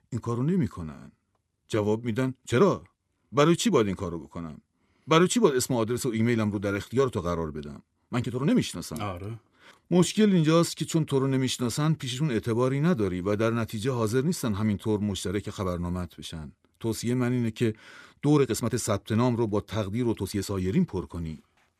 این کارو نمیکنن. جواب میدن چرا؟ برای چی باید این کارو بکنم؟ برای چی باید اسم و آدرس و ایمیلم رو در اختیار تو قرار بدم؟ من که تو رو نمیشناسم. آره. مشکل اینجاست که چون تو رو نمیشناسن پیششون اعتباری نداری و در نتیجه حاضر نیستن همینطور مشترک خبرنامت بشن. توصیه من اینه که دور قسمت سبتنام رو با تقدیر و توصیه سایرین پر کنی